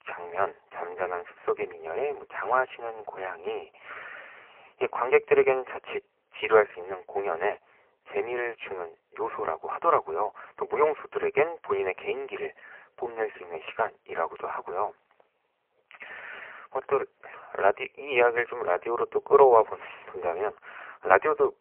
장면, 잠자는 숲 속의 미녀의 뭐 장화 신은 고양이. 관객들에게는 자칫 지루할 수 있는 공연에 재미를 주는 요소라고 하더라고요. 또 무용수들에겐 본인의 개인기를 뽐낼 수 있는 시간이라고도 하고요. 또 라디 이 이야기를 좀 라디오로 또 끌어와 본 본다면 라디오도